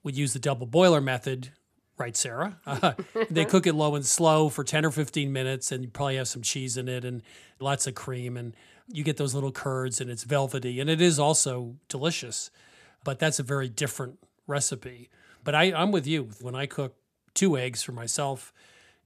would use the double boiler method. Right, Sarah. Uh, they cook it low and slow for 10 or 15 minutes, and you probably have some cheese in it and lots of cream, and you get those little curds, and it's velvety and it is also delicious, but that's a very different recipe. But I, I'm with you. When I cook two eggs for myself,